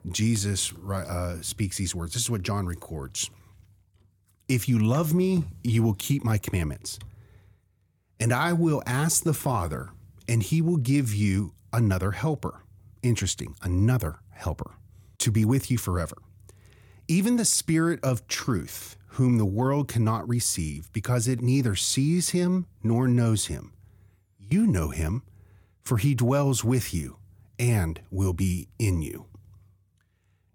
jesus uh, speaks these words this is what john records if you love me, you will keep my commandments. And I will ask the Father, and he will give you another helper. Interesting, another helper to be with you forever. Even the Spirit of truth, whom the world cannot receive, because it neither sees him nor knows him. You know him, for he dwells with you and will be in you.